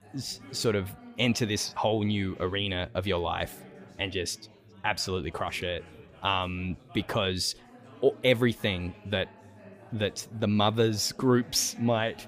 s- sort of enter this whole new arena of your life. And just absolutely crush it, um, because everything that that the mothers' groups might